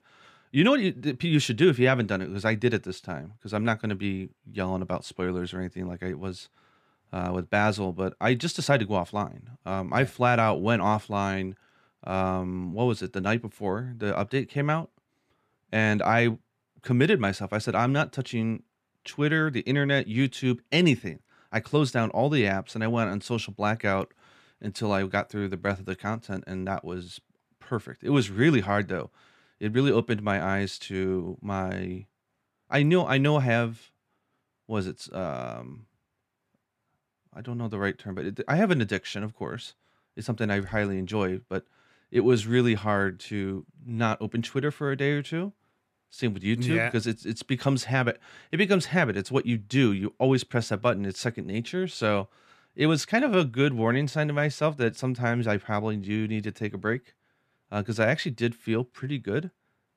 you know what you, you should do if you haven't done it? Because I did it this time. Because I'm not going to be yelling about spoilers or anything like I was uh, with Basil, but I just decided to go offline. Um, I flat out went offline. Um, what was it? The night before the update came out. And I committed myself. I said, I'm not touching Twitter, the internet, YouTube, anything. I closed down all the apps and I went on social blackout until I got through the breath of the content. And that was perfect. It was really hard though it really opened my eyes to my i know i know have was it? um i don't know the right term but it, i have an addiction of course it's something i highly enjoy but it was really hard to not open twitter for a day or two same with youtube because yeah. it's it becomes habit it becomes habit it's what you do you always press that button it's second nature so it was kind of a good warning sign to myself that sometimes i probably do need to take a break because uh, i actually did feel pretty good